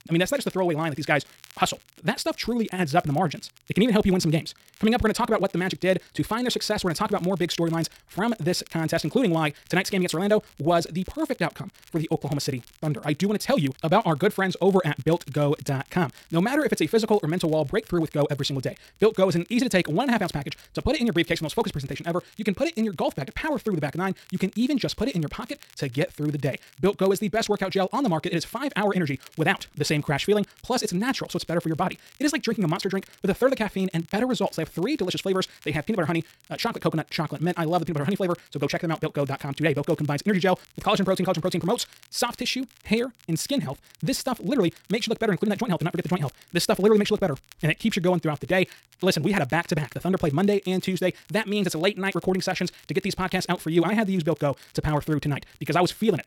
i mean that's not just the throwaway line like these guys hustle that stuff truly adds up in the margins it can even help you win some games Coming up, we're going to talk about what the magic did to find their success. We're going to talk about more big storylines from this contest including why tonight's game against Orlando was the perfect outcome for the Oklahoma City Thunder. I do want to tell you about our good friends over at builtgo.com. No matter if it's a physical or mental wall breakthrough with go every single day built go is an easy to take one and a half ounce package to put it in your briefcase for the most focused presentation ever you can put it in your golf bag to power through the back nine you can even just put it in your pocket to get through the day built go is the best workout gel on the market it is five hour energy without the same crash feeling plus it's natural so it's better for your body it is like drinking a monster drink with a third of the caffeine and better results they have three delicious flavors they have peanut butter honey uh, chocolate, coconut, chocolate, mint. I love the peanut butter honey flavor, so go check them out, builtgo.com today. Built go combines energy gel with collagen protein. Collagen protein promotes soft tissue, hair, and skin health. This stuff literally makes you look better, including that joint health. Do not forget the joint health. This stuff literally makes you look better and it keeps you going throughout the day. Listen, we had a back-to-back. The Thunder played Monday and Tuesday. That means it's a late-night recording sessions to get these podcasts out for you. I had to use Built go to power through tonight because I was feeling it